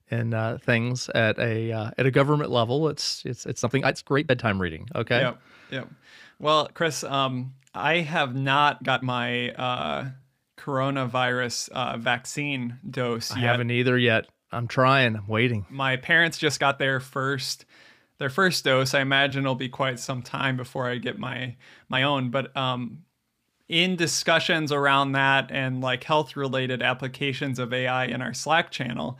And uh, things at a uh, at a government level, it's it's it's something. It's great bedtime reading. Okay. Yep. Yep. Well, Chris, um, I have not got my uh, coronavirus uh, vaccine dose I yet. I haven't either yet. I'm trying. I'm waiting. My parents just got their first their first dose. I imagine it'll be quite some time before I get my my own. But um, in discussions around that and like health related applications of AI in our Slack channel.